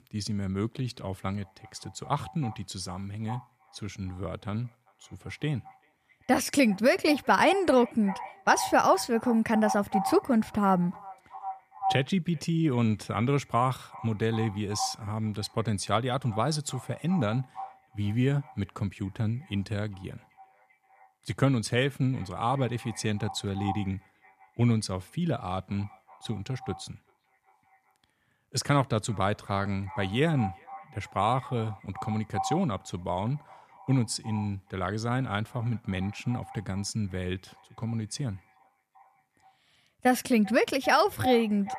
die es ihm ermöglicht, auf lange Texte zu achten und die Zusammenhänge zwischen Wörtern zu verstehen. Das klingt wirklich beeindruckend. Was für Auswirkungen kann das auf die Zukunft haben? ChatGPT und andere Sprachmodelle wie es haben das Potenzial, die Art und Weise zu verändern, wie wir mit Computern interagieren. Sie können uns helfen, unsere Arbeit effizienter zu erledigen und uns auf viele Arten zu unterstützen. Es kann auch dazu beitragen, Barrieren der Sprache und Kommunikation abzubauen und uns in der Lage sein, einfach mit Menschen auf der ganzen Welt zu kommunizieren. Das klingt wirklich aufregend.